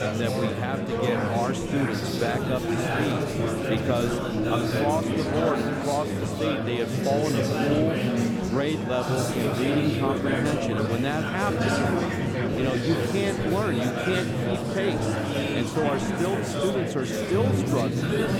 that we have to get our students back up to speed because across the board and across the state, they had fallen a full grade level in reading comprehension and when that happens you know you can't learn you can't keep pace and so our still students are still struggling